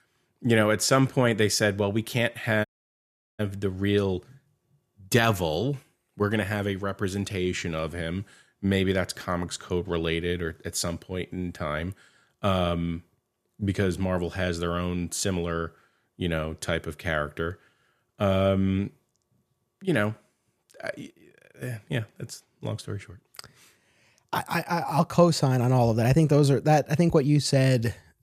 you know, at some point they said, "Well, we can't have the real devil. We're going to have a representation of him." Maybe that's comics code related, or at some point in time, um, because Marvel has their own similar, you know, type of character. Um, You know, I, yeah. That's long story short. I, I I'll co-sign on all of that. I think those are that. I think what you said.